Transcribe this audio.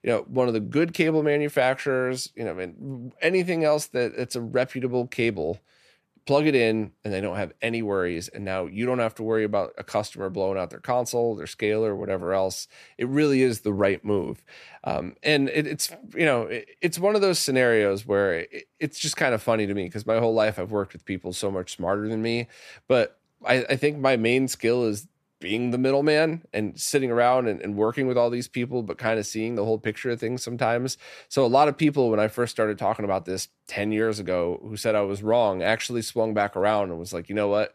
you know, one of the good cable manufacturers, you know, and anything else that it's a reputable cable. Plug it in, and they don't have any worries. And now you don't have to worry about a customer blowing out their console, their scale, or whatever else. It really is the right move, um, and it, it's you know it, it's one of those scenarios where it, it's just kind of funny to me because my whole life I've worked with people so much smarter than me, but I, I think my main skill is being the middleman and sitting around and, and working with all these people but kind of seeing the whole picture of things sometimes so a lot of people when i first started talking about this 10 years ago who said i was wrong actually swung back around and was like you know what